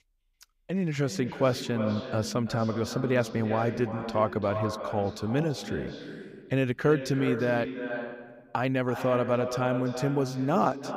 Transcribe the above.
an interesting question uh, some time ago. Somebody asked me why I didn't talk about his call to ministry, and it occurred to me that I never thought about a time when Tim was not